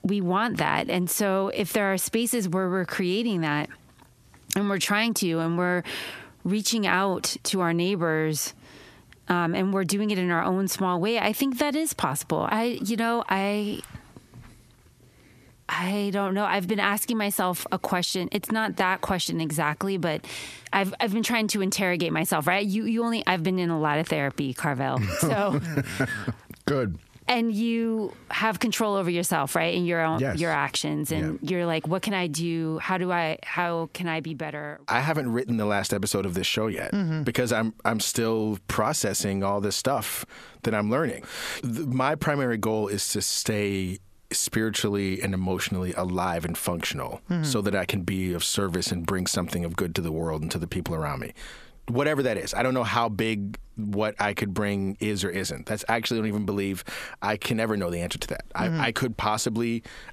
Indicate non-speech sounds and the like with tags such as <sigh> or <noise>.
we want that and so if there are spaces where we're creating that and we're trying to and we're reaching out to our neighbors um, and we're doing it in our own small way i think that is possible i you know i i don't know i've been asking myself a question it's not that question exactly but i've i've been trying to interrogate myself right you you only i've been in a lot of therapy carvel so <laughs> good and you have control over yourself right and your own yes. your actions and yeah. you're like what can i do how do i how can i be better i haven't written the last episode of this show yet mm-hmm. because i'm i'm still processing all this stuff that i'm learning Th- my primary goal is to stay spiritually and emotionally alive and functional mm-hmm. so that i can be of service and bring something of good to the world and to the people around me whatever that is i don't know how big what i could bring is or isn't that's actually I don't even believe i can ever know the answer to that mm-hmm. I, I could possibly